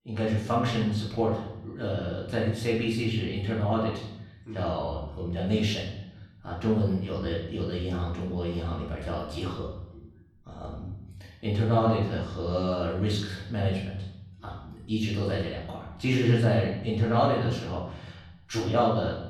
应该是 function support，呃，在 C B C 是 internal audit，叫我们叫 nation、嗯、啊，中文有的有的银行中国银行里边叫集合，啊、嗯嗯、，internal audit 和 risk management。啊，一直都在这两块儿，即使是在 internal audit 的时候，主要的